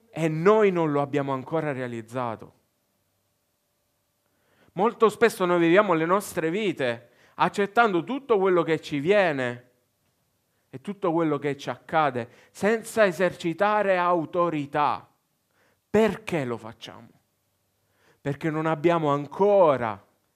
e noi non lo abbiamo ancora realizzato. Molto spesso noi viviamo le nostre vite accettando tutto quello che ci viene e tutto quello che ci accade senza esercitare autorità. Perché lo facciamo? Perché non abbiamo ancora